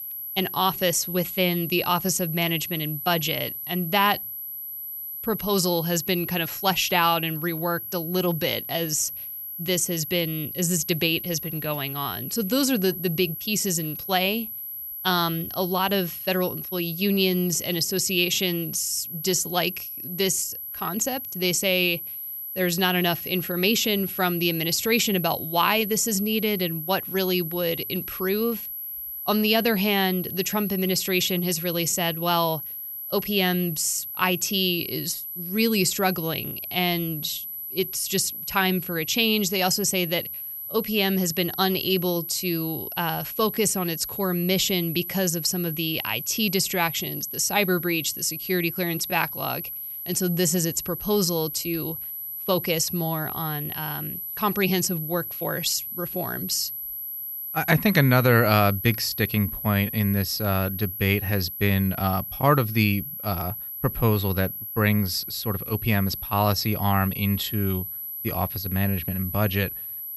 an office within the Office of Management and Budget. And that proposal has been kind of fleshed out and reworked a little bit as. This has been as this debate has been going on. So those are the the big pieces in play. Um, a lot of federal employee unions and associations dislike this concept. They say there's not enough information from the administration about why this is needed and what really would improve. On the other hand, the Trump administration has really said, "Well, OPM's IT is really struggling and." It's just time for a change. They also say that OPM has been unable to uh, focus on its core mission because of some of the IT distractions, the cyber breach, the security clearance backlog. And so this is its proposal to focus more on um, comprehensive workforce reforms. I think another uh, big sticking point in this uh, debate has been uh, part of the. Uh, proposal that brings sort of opm's policy arm into the office of management and budget